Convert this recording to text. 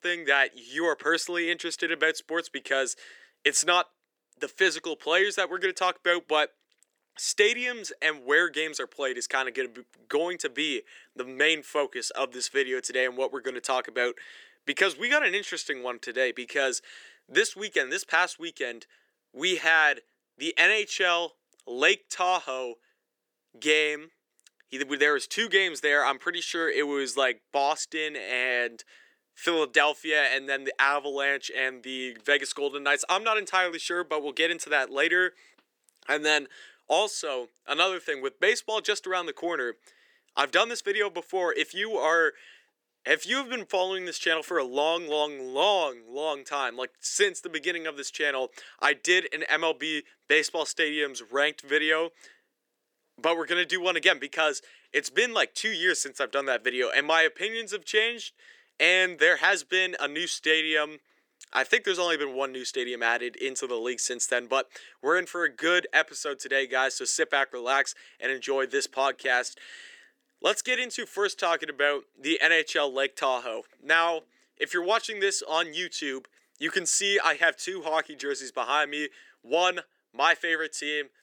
that you're personally interested in about sports because it's not the physical players that we're going to talk about but stadiums and where games are played is kind of going to be the main focus of this video today and what we're going to talk about because we got an interesting one today because this weekend this past weekend we had the nhl lake tahoe game he, there was two games there i'm pretty sure it was like boston and philadelphia and then the avalanche and the vegas golden knights i'm not entirely sure but we'll get into that later and then also another thing with baseball just around the corner i've done this video before if you are if you have been following this channel for a long, long, long, long time, like since the beginning of this channel, I did an MLB Baseball Stadiums ranked video. But we're going to do one again because it's been like two years since I've done that video, and my opinions have changed. And there has been a new stadium. I think there's only been one new stadium added into the league since then. But we're in for a good episode today, guys. So sit back, relax, and enjoy this podcast. Let's get into first talking about the NHL Lake Tahoe. Now, if you're watching this on YouTube, you can see I have two hockey jerseys behind me. One, my favorite team,